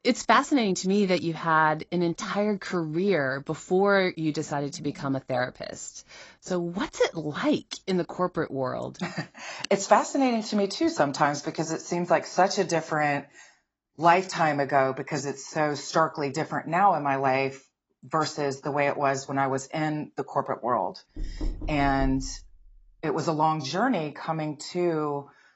It's fascinating to me that you had an entire career before you decided to become a therapist. So, what's it like in the corporate world? it's fascinating to me, too, sometimes because it seems like such a different lifetime ago because it's so starkly different now in my life versus the way it was when I was in the corporate world. And it was a long journey coming to